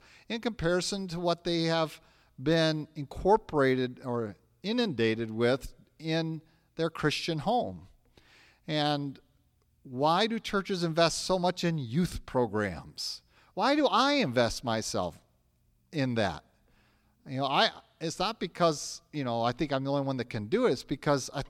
in comparison to what they have been incorporated or inundated with in their christian home and why do churches invest so much in youth programs? Why do I invest myself in that? You know, I it's not because, you know, I think I'm the only one that can do it, it's because I